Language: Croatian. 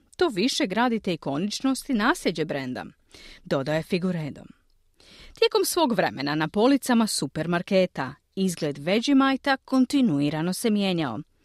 to više gradite i konačnosti nasljeđe brenda. Dodao je figuredo. Tijekom svog vremena na policama supermarketa izgled veđemajta kontinuirano se mijenjao